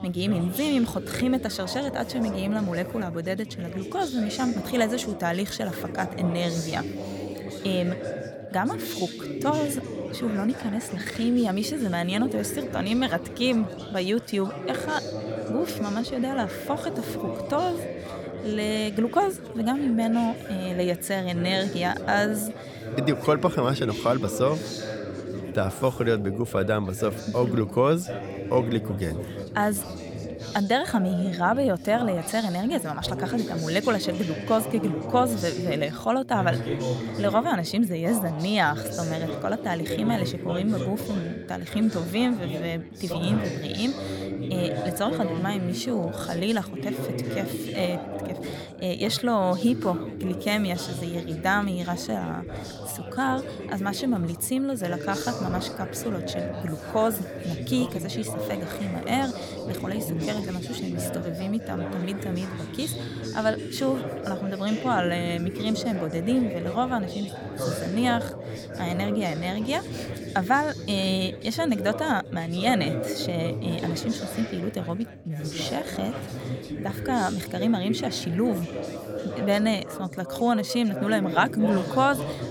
מגיעים אנזימים, חותכים את השרשרת עד שמגיעים למולקולה הבודדת של הגלוקוז, ומשם מתחיל איזשהו תהליך של הפקת אנרגיה. גם הפרוקטוז, שוב, לא ניכנס לכימיה, מי שזה מעניין אותו, יש סרטונים מרתקים ביוטיוב, איך ה... גוף ממש יודע להפוך את הפרוקטוז לגלוקוז, וגם ממנו אה, לייצר אנרגיה, אז... בדיוק, כל פחמה שנאכל בסוף, תהפוך להיות בגוף האדם בסוף גלוקוז. או גלוקוז או גליקוגן. אז הדרך המהירה ביותר לייצר אנרגיה זה ממש לקחת את המולקולה של גלוקוז כגלוקוז ו- ולאכול אותה, אבל... לרוב האנשים זה יהיה זניח, זאת אומרת, כל התהליכים האלה שקורים בגוף הם תהליכים טובים וטבעיים ו- ובריאים. אה, לצורך הדוגמה, אם מישהו חלילה חוטף התקף, אה, אה, יש לו היפו. גליקמיה, שזה ירידה מהירה של הסוכר, אז מה שממליצים לו זה לקחת ממש קפסולות של גלוקוז נקי, כזה שייספג הכי מהר. לחולי סוכרת זה משהו שהם מסתובבים איתם תמיד תמיד בכיס. אבל שוב, אנחנו מדברים פה על uh, מקרים שהם בודדים, ולרוב האנשים זה זניח, האנרגיה, אנרגיה. אבל uh, יש אנקדוטה מעניינת, שאנשים שעושים פעילות אירובית ממושכת, דווקא מחקרים מראים שהשילוב... בין, זאת אומרת, לקחו אנשים, נתנו להם רק גלוקוז,